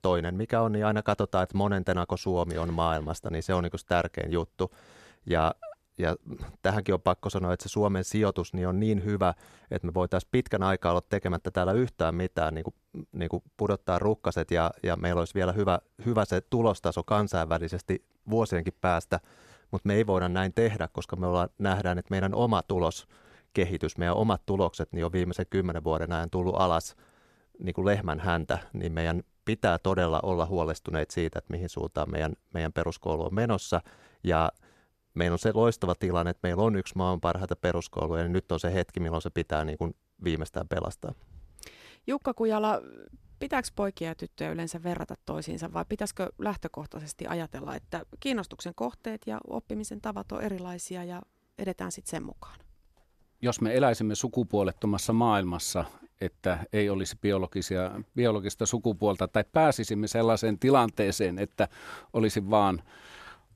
toinen, mikä on niin aina katsotaan, että monentena, kun Suomi on maailmasta, niin se on niin se tärkein juttu. Ja, ja tähänkin on pakko sanoa, että se Suomen sijoitus niin on niin hyvä, että me voitaisiin pitkän aikaa olla tekemättä täällä yhtään mitään, niin kuin, niin kuin pudottaa rukkaset ja, ja meillä olisi vielä hyvä, hyvä se tulostaso kansainvälisesti vuosienkin päästä, mutta me ei voida näin tehdä, koska me ollaan nähdään, että meidän oma tulos kehitys, meidän omat tulokset, niin on viimeisen kymmenen vuoden ajan tullut alas niin kuin lehmän häntä, niin meidän pitää todella olla huolestuneet siitä, että mihin suuntaan meidän, meidän peruskoulu on menossa. Ja meillä on se loistava tilanne, että meillä on yksi maan parhaita peruskouluja, ja nyt on se hetki, milloin se pitää niin kuin viimeistään pelastaa. Jukka Kujala, pitääkö poikia ja tyttöjä yleensä verrata toisiinsa vai pitäisikö lähtökohtaisesti ajatella, että kiinnostuksen kohteet ja oppimisen tavat ovat erilaisia ja edetään sitten sen mukaan? jos me eläisimme sukupuolettomassa maailmassa, että ei olisi biologisia, biologista sukupuolta tai pääsisimme sellaiseen tilanteeseen, että olisi vaan,